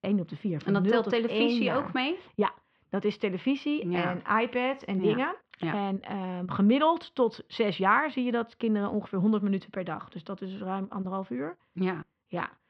1 op de vier. En dat 0 telt tot televisie ook mee? Ja. Dat is televisie ja. en iPad en dingen. Ja. Ja. En um, gemiddeld tot zes jaar zie je dat kinderen ongeveer 100 minuten per dag. Dus dat is ruim anderhalf uur. Ja. Ja.